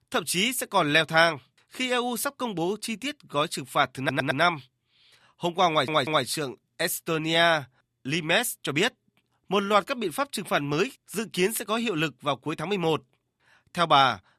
thậm chí sẽ còn leo thang khi EU sắp công bố chi tiết gói trừng phạt thứ năm. Hôm qua, Ngoại trưởng Estonia Limes cho biết, một loạt các biện pháp trừng phạt mới dự kiến sẽ có hiệu lực vào cuối tháng 11. Theo bà,